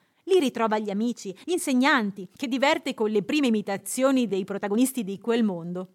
lì ritrova gli amici, gli insegnanti, che diverte con le prime imitazioni dei protagonisti di quel mondo.